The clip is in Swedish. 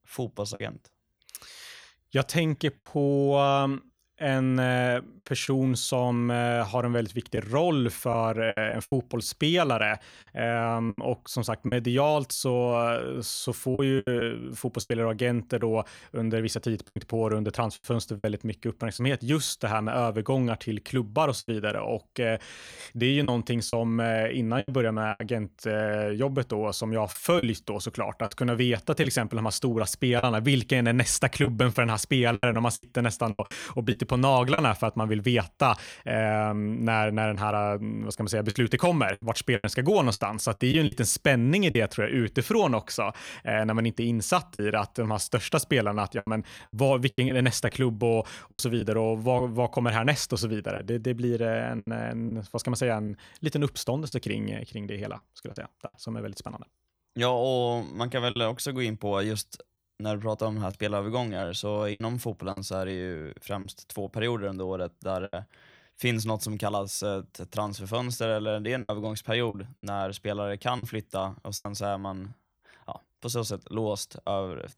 fotbollsagent? Jag tänker på en person som har en väldigt viktig roll för en fotbollsspelare. Och som sagt, medialt så, så får ju fotbollsspelare och agenter då under vissa tidpunkter på under transferfönster väldigt mycket uppmärksamhet. Just det här med övergångar till klubbar och så vidare. Och det är ju någonting som innan jag började med agentjobbet då, som jag har följt då såklart, att kunna veta till exempel de här stora spelarna, vilken är nästa klubben för den här spelaren? om man sitter nästan och, och biter på på naglarna för att man vill veta eh, när, när den här vad ska man säga, beslutet kommer, vart spelaren ska gå någonstans. Så att det är ju en liten spänning i det, tror jag, utifrån också, eh, när man inte är insatt i det, att de här största spelarna, att ja, men, var, vilken är nästa klubb och, och så vidare, och vad, vad kommer här näst och så vidare. Det, det blir en, en, vad ska man säga, en liten uppståndelse kring, kring det hela, skulle jag säga, där, som är väldigt spännande. Ja, och man kan väl också gå in på just när du pratar om här spelövergångar så inom fotbollen så är det ju främst två perioder under året där det finns något som kallas ett transferfönster. Eller det är en övergångsperiod när spelare kan flytta och sen så är man ja, på så sätt låst över